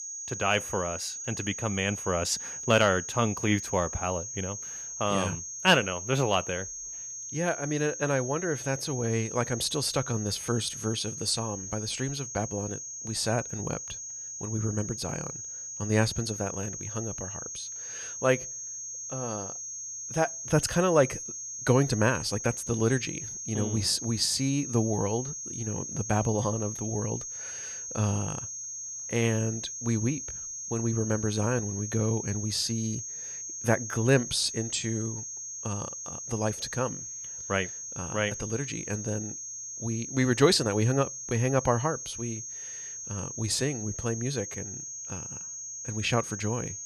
to die for us and to become man for us let our tongue cleave to our palate you know um, yeah. i don't know there's a lot there yeah, I mean, and I wonder if that's a way. Like, I'm still stuck on this first verse of the psalm: "By the streams of Babylon it, we sat and wept when we remembered Zion. On the aspens of that land we hung up our harps." Like, uh, that—that's kind of like going to mass. Like, that's the liturgy. You know, we—we mm. we see the world. You know, the Babylon of the world, uh, and we weep when we remember Zion. When we go and we see that glimpse into uh, the life to come. Right. Uh right. at the liturgy and then we we rejoice in that. We hang up we hang up our harps. We uh, we sing, we play music and uh and we shout for joy.